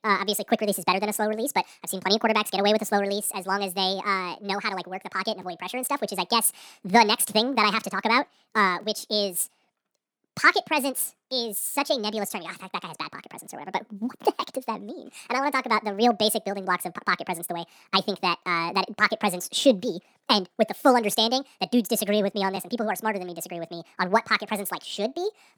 uh, obviously quick release is better than a slow release but i've seen plenty of quarterbacks get away with a slow release as long as they uh, know how to like work the pocket and avoid pressure and stuff which is i guess the next thing that i have to talk about uh which is pocket presence is such a nebulous term. You go, oh, that, that guy has bad pocket presence or whatever. But what the heck does that mean? And I want to talk about the real basic building blocks of po- pocket presence, the way I think that uh, that pocket presence should be. And with the full understanding that dudes disagree with me on this, and people who are smarter than me disagree with me on what pocket presence like should be.